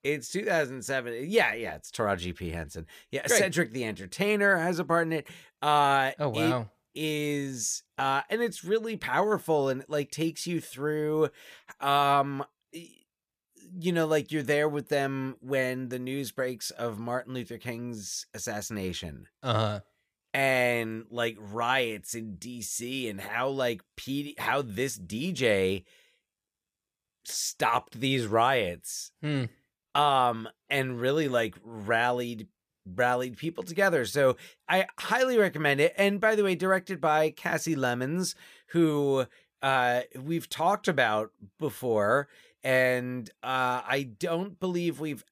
it's 2007. Yeah, yeah, it's Taraji P. Henson. Yeah, Great. Cedric the Entertainer has a part in it. Uh, oh wow! It is uh, and it's really powerful, and it, like takes you through, um, you know, like you're there with them when the news breaks of Martin Luther King's assassination, uh huh, and like riots in D.C. and how like P. PD- how this DJ. Stopped these riots, hmm. um, and really like rallied rallied people together. So I highly recommend it. And by the way, directed by Cassie Lemons, who uh, we've talked about before, and uh, I don't believe we've